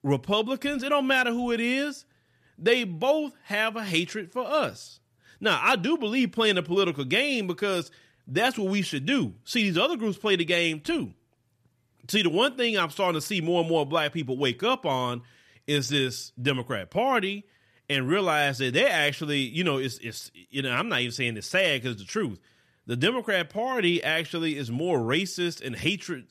Republicans, it don't matter who it is, they both have a hatred for us. Now I do believe playing a political game because that's what we should do. See these other groups play the game too. See the one thing I'm starting to see more and more Black people wake up on is this Democrat Party and realize that they are actually, you know, it's, it's, you know, I'm not even saying it's sad because it's the truth, the Democrat Party actually is more racist and hatred,